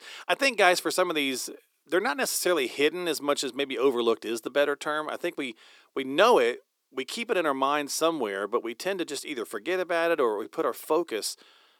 I think, guys, for some of these, they're not necessarily hidden as much as maybe overlooked is the better term. I think we we know it, we keep it in our mind somewhere, but we tend to just either forget about it or we put our focus.